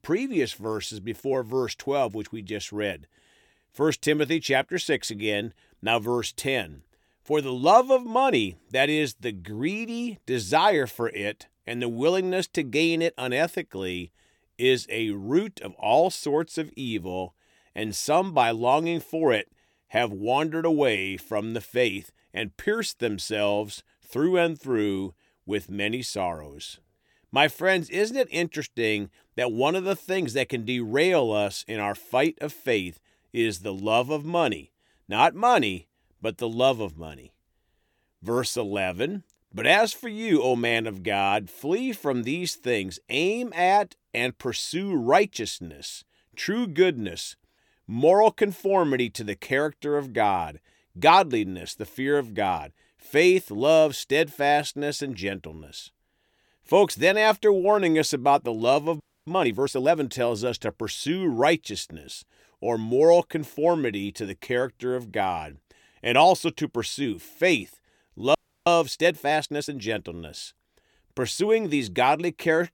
previous verses before verse twelve which we just read first timothy chapter six again now verse ten. For the love of money, that is, the greedy desire for it and the willingness to gain it unethically, is a root of all sorts of evil, and some by longing for it have wandered away from the faith and pierced themselves through and through with many sorrows. My friends, isn't it interesting that one of the things that can derail us in our fight of faith is the love of money, not money. But the love of money. Verse 11 But as for you, O man of God, flee from these things. Aim at and pursue righteousness, true goodness, moral conformity to the character of God, godliness, the fear of God, faith, love, steadfastness, and gentleness. Folks, then after warning us about the love of money, verse 11 tells us to pursue righteousness or moral conformity to the character of God. And also to pursue faith, love, steadfastness, and gentleness. Pursuing these godly